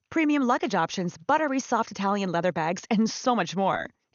premium luggage options, buttery soft Italian leather bags, and so much more.